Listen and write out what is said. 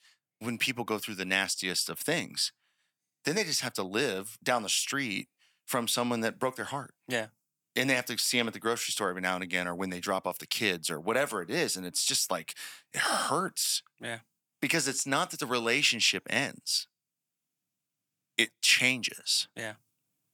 when people go through the nastiest of things, then they just have to live down the street from someone that broke their heart. Yeah. And they have to see him at the grocery store every now and again, or when they drop off the kids, or whatever it is. And it's just like it hurts, yeah, because it's not that the relationship ends; it changes, yeah,